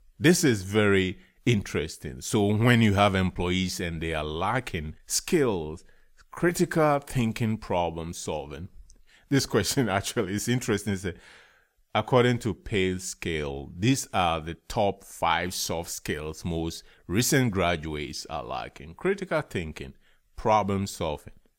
This is very interesting. So, when you have employees and they are lacking skills, critical thinking, problem solving. This question actually is interesting. Says, according to Pale Scale, these are the top five soft skills most recent graduates are lacking. Critical thinking. Problem